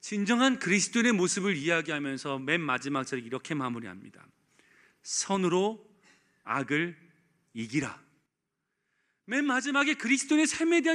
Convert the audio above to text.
진정한 그리스도인의 모습을 이야기하면서 맨 마지막 절에 이렇게 마무리합니다. 선으로 악을 이기라. 맨 마지막에 그리스도인의 삶에